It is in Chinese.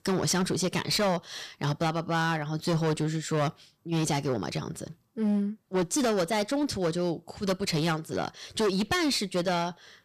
跟我相处一些感受，然后巴拉巴拉，然后最后就是说你愿意嫁给我吗？这样子，嗯，我记得我在中途我就哭得不成样子了，就一半是觉得